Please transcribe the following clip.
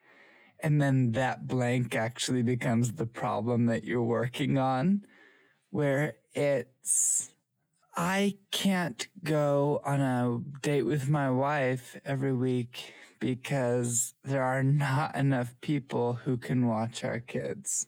And then that blank actually becomes the problem that you're working on where it's, I can't go on a date with my wife every week because there are not enough people who can watch our kids.